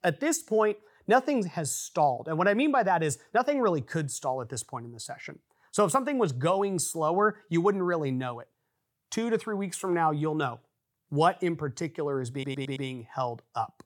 At this point, nothing has stalled. And what I mean by that is nothing really could stall at this point in the session. So if something was going slower, you wouldn't really know it. Two to three weeks from now, you'll know. What in particular is being held up?